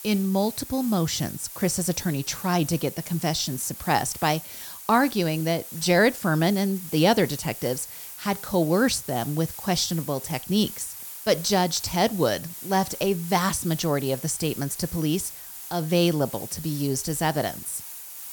In multiple motions, Chris's attorney tried to get the confessions suppressed by arguing that Jared Furman and the other detectives had coerced them with questionable techniques. But Judge Tedwood left a vast majority of the statements to police available to be used as evidence.